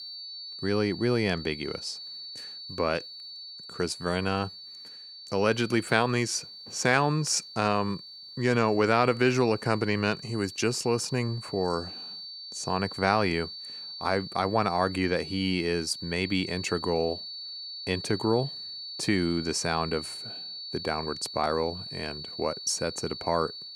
really really ambiguous but Chris Verna allegedly found these sounds um, you know without a visual accompaniment he was just listening for Sonic value I, I want to argue that he is maybe integral integral to the sound of the downward spiral and what sets it apart